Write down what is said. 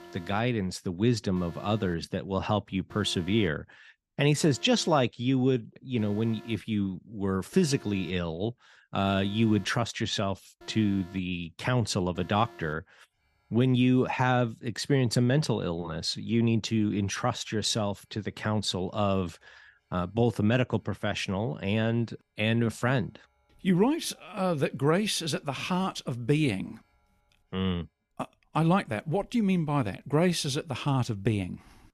the guidance, the wisdom of others that will help you persevere. And he says, just like you would, you know, when if you were physically ill, uh, you would trust yourself to the counsel of a doctor. When you have experienced a mental illness, you need to entrust yourself to the counsel of uh, both a medical professional and and a friend. You write uh, that grace is at the heart of being. Mm. I like that. What do you mean by that? Grace is at the heart of being.